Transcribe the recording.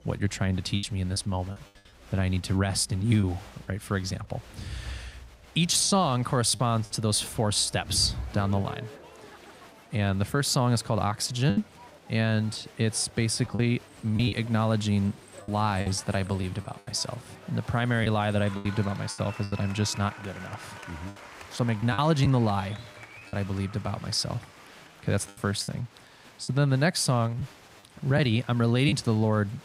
what you're trying to teach me in this moment that I need to rest in you. Right? For example. Each song corresponds to those four steps down the line. And the first song is called Oxygen, and it's basically me acknowledging lies that I believed about myself. And the primary lie that I believed about myself is that I'm just not good enough. Mm-hmm. So I'm acknowledging the lie that I believed about myself. Okay, that's the first thing. So then the next song, Ready, I'm relating to the Lord